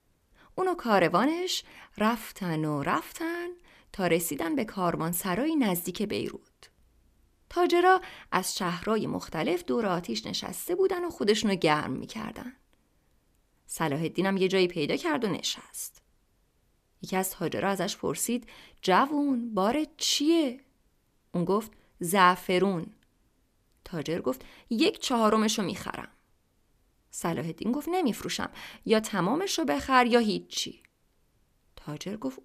اونو کاروانش رفتن و رفتن تا رسیدن به کاروان نزدیک بیروت تاجرا از شهرهای مختلف دور آتیش نشسته بودن و خودشونو گرم میکردن صلاح هم یه جایی پیدا کرد و نشست یکی از تاجرا ازش پرسید جوون بار چیه؟ اون گفت زعفرون تاجر گفت یک چهارمشو میخرم سلاه گفت نمیفروشم یا تمامشو بخر یا هیچی تاجر گفت